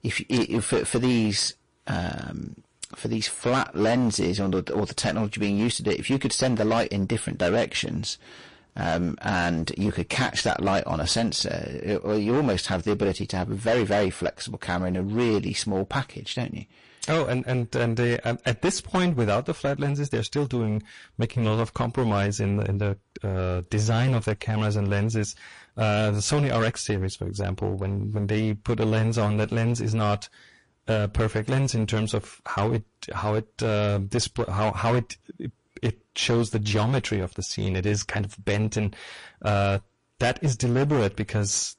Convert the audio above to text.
if, if for these um, for these flat lenses or the, or the technology being used to it if you could send the light in different directions um, and you could catch that light on a sensor it, or you almost have the ability to have a very very flexible camera in a really small package don't you Oh, and and and they at this point without the flat lenses, they're still doing making a lot of compromise in the in the uh, design of their cameras and lenses. Uh, mm-hmm. The Sony RX series, for example, when when they put a lens on, that lens is not a perfect lens in terms of how it how it uh, display how how it it shows the geometry of the scene. It is kind of bent, and uh, that is deliberate because